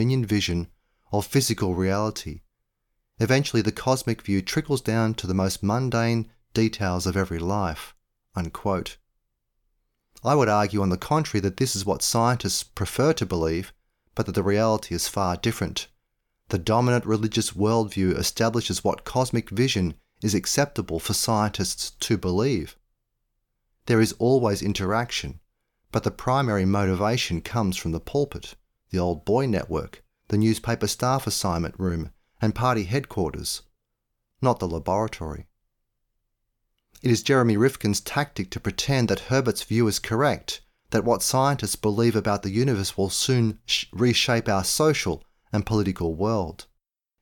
vision of physical reality. Eventually, the cosmic view trickles down to the most mundane details of every life. Unquote. I would argue, on the contrary, that this is what scientists prefer to believe, but that the reality is far different. The dominant religious worldview establishes what cosmic vision is acceptable for scientists to believe. There is always interaction, but the primary motivation comes from the pulpit, the old boy network, the newspaper staff assignment room, and party headquarters, not the laboratory. It is Jeremy Rifkin's tactic to pretend that Herbert's view is correct, that what scientists believe about the universe will soon reshape our social and political world.